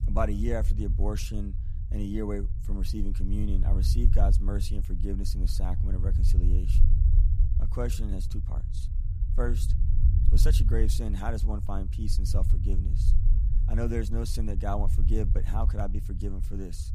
About a year after the abortion and a year away from receiving communion, I received God's mercy and forgiveness in the sacrament of reconciliation. My question has two parts. First, with such a grave sin, how does one find peace and self forgiveness? I know there's no sin that God won't forgive, but how could I be forgiven for this?